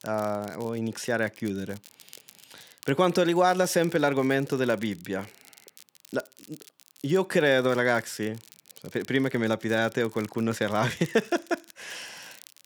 uh, o iniziare a chiudere per quanto riguarda sempre l'argomento della bibbia io credo ragazzi prima che me la pitate o qualcuno si arrabbia